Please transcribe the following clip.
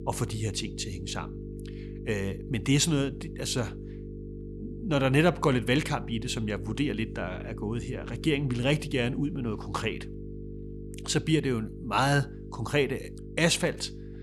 at få de her ting til at hænge sammen. Øh, men det er sådan noget, det, altså, når der netop går lidt valgkamp i det, som jeg vurderer lidt, der er gået her, regeringen vil rigtig gerne ud med noget konkret. Så bliver det jo en meget konkret...